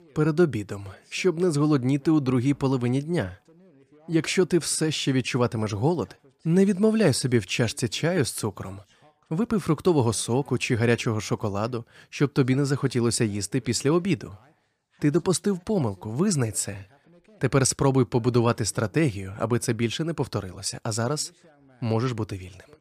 перед обідом, щоб не зголодніти у другій половині дня. Якщо ти все ще відчуватимеш голод, не відмовляй собі в чашці чаю з цукром, Випий фруктового соку чи гарячого шоколаду, щоб тобі не захотілося їсти після обіду. Ти допустив помилку, визнай це. Тепер спробуй побудувати стратегію, аби це більше не повторилося, а зараз. Можеш бути вільним.